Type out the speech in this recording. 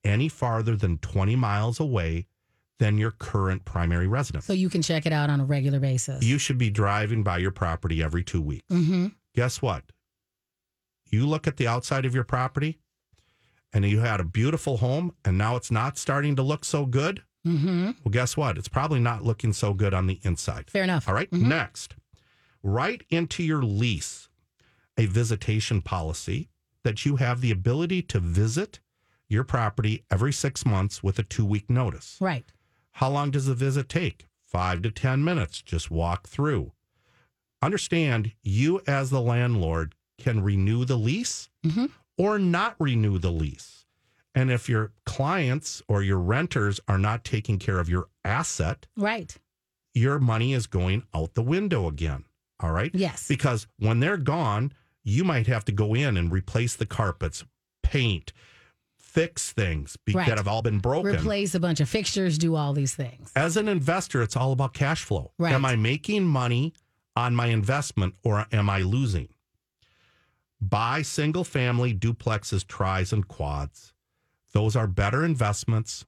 any farther than 20 miles away than your current primary residence. So you can check it out on a regular basis. You should be driving by your property every two weeks. Mm-hmm. Guess what? You look at the outside of your property and you had a beautiful home and now it's not starting to look so good. Mm-hmm. Well, guess what? It's probably not looking so good on the inside. Fair enough. All right. Mm-hmm. Next, right into your lease a visitation policy that you have the ability to visit your property every six months with a two-week notice. Right. How long does a visit take? Five to 10 minutes, just walk through. Understand you as the landlord can renew the lease mm-hmm. or not renew the lease. And if your clients or your renters are not taking care of your asset. Right. Your money is going out the window again, all right? Yes. Because when they're gone, you might have to go in and replace the carpets, paint, fix things be, right. that have all been broken. Replace a bunch of fixtures, do all these things. As an investor, it's all about cash flow. Right. Am I making money on my investment or am I losing? Buy single family duplexes, tries, and quads. Those are better investments.